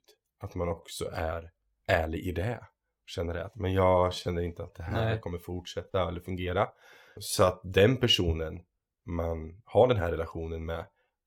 att man också är ärlig i det. Känner att, men jag känner inte att det här Nej. kommer fortsätta eller fungera. Så att den personen man har den här relationen med